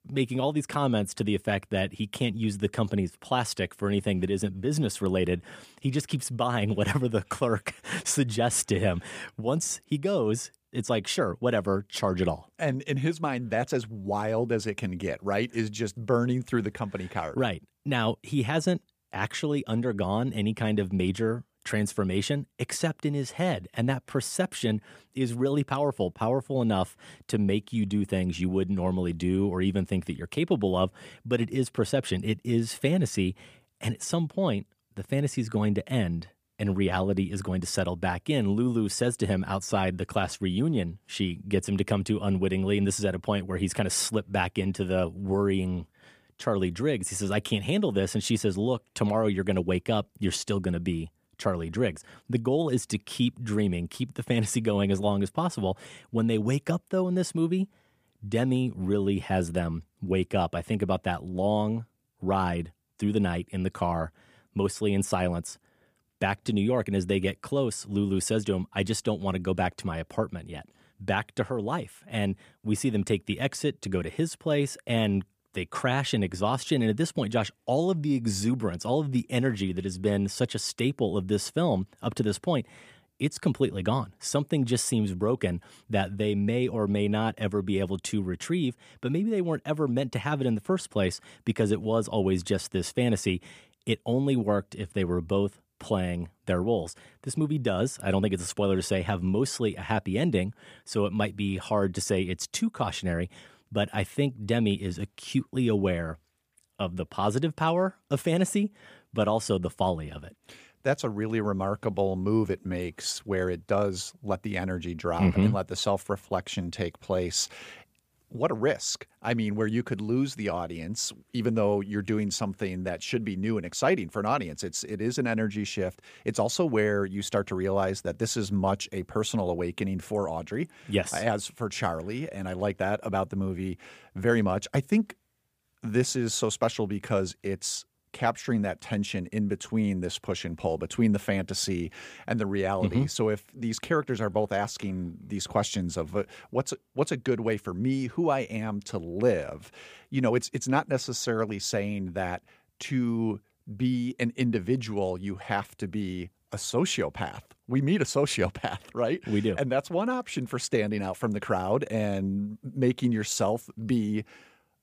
making all these comments to the effect that he can't use the company's plastic for anything that isn't business related he just keeps buying whatever the clerk suggests to him once he goes it's like sure whatever charge it all and in his mind that's as wild as it can get right is just burning through the company card right now he hasn't actually undergone any kind of major Transformation, except in his head. And that perception is really powerful powerful enough to make you do things you wouldn't normally do or even think that you're capable of. But it is perception, it is fantasy. And at some point, the fantasy is going to end and reality is going to settle back in. Lulu says to him outside the class reunion she gets him to come to unwittingly. And this is at a point where he's kind of slipped back into the worrying Charlie Driggs. He says, I can't handle this. And she says, Look, tomorrow you're going to wake up, you're still going to be. Charlie Driggs. The goal is to keep dreaming, keep the fantasy going as long as possible. When they wake up, though, in this movie, Demi really has them wake up. I think about that long ride through the night in the car, mostly in silence, back to New York. And as they get close, Lulu says to him, I just don't want to go back to my apartment yet, back to her life. And we see them take the exit to go to his place and they crash in exhaustion. And at this point, Josh, all of the exuberance, all of the energy that has been such a staple of this film up to this point, it's completely gone. Something just seems broken that they may or may not ever be able to retrieve. But maybe they weren't ever meant to have it in the first place because it was always just this fantasy. It only worked if they were both playing their roles. This movie does, I don't think it's a spoiler to say, have mostly a happy ending. So it might be hard to say it's too cautionary. But I think Demi is acutely aware of the positive power of fantasy, but also the folly of it. That's a really remarkable move it makes, where it does let the energy drop mm-hmm. and let the self reflection take place. What a risk I mean, where you could lose the audience, even though you're doing something that should be new and exciting for an audience it's It is an energy shift it's also where you start to realize that this is much a personal awakening for Audrey, yes, as for Charlie, and I like that about the movie very much. I think this is so special because it's capturing that tension in between this push and pull between the fantasy and the reality. Mm-hmm. so if these characters are both asking these questions of uh, what's a, what's a good way for me who I am to live you know it's it's not necessarily saying that to be an individual you have to be a sociopath. We meet a sociopath right we do and that's one option for standing out from the crowd and making yourself be